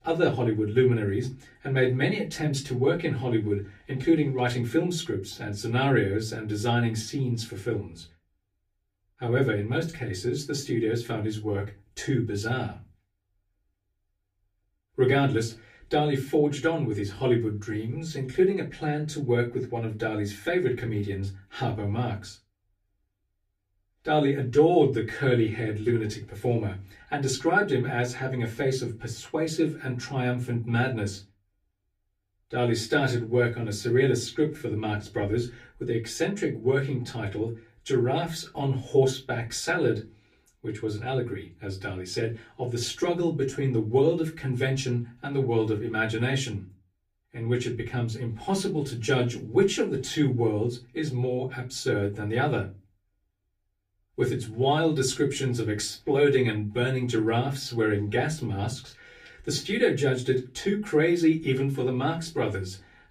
other Hollywood luminaries and made many attempts to work in Hollywood, including writing film scripts and scenarios and designing scenes for films. However, in most cases, the studios found his work too bizarre. Regardless, Dali forged on with his Hollywood dreams, including a plan to work with one of Dali's favourite comedians, Harpo Marx. Dali adored the curly haired lunatic performer and described him as having a face of persuasive and triumphant madness. Dali started work on a surrealist script for the Marx brothers with the eccentric working title Giraffes on Horseback Salad, which was an allegory, as Dali said, of the struggle between the world of convention and the world of imagination, in which it becomes impossible to judge which of the two worlds is more absurd than the other. With its wild descriptions of exploding and burning giraffes wearing gas masks, the studio judged it too crazy even for the Marx brothers,